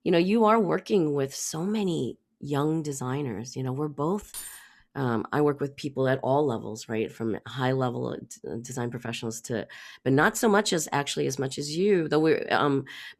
you know you are working with so many young designers you know we're both um, i work with people at all levels right from high level design professionals to but not so much as actually as much as you though we're um